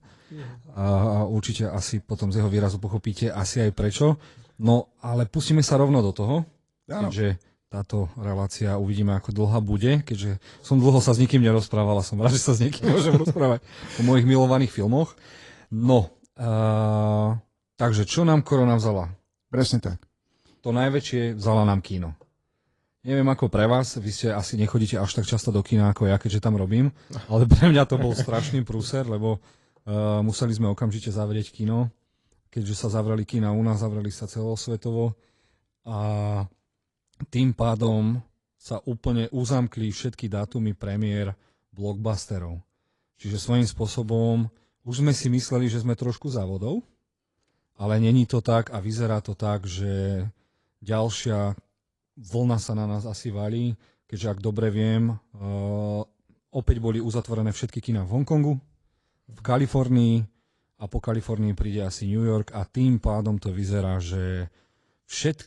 A, a určite asi potom z jeho výrazu pochopíte asi aj prečo. No, ale pustíme sa rovno do toho, ano. keďže táto relácia uvidíme, ako dlha bude. Keďže som dlho sa s nikým nerozprávala. som rád, že sa s nikým môžem rozprávať o mojich milovaných filmoch. No, uh, takže čo nám korona vzala? Presne tak. To najväčšie vzala nám kino. Neviem ako pre vás, vy ste asi nechodíte až tak často do kina, ako ja, keďže tam robím, ale pre mňa to bol strašný prúser, lebo uh, museli sme okamžite zavrieť kino, keďže sa zavrali kina u nás, zavrali sa celosvetovo a tým pádom sa úplne uzamkli všetky dátumy premiér blockbusterov. Čiže svojím spôsobom už sme si mysleli, že sme trošku závodov, ale není to tak a vyzerá to tak, že ďalšia vlna sa na nás asi valí, keďže ak dobre viem, uh, opäť boli uzatvorené všetky kina v Hongkongu, v Kalifornii a po Kalifornii príde asi New York a tým pádom to vyzerá, že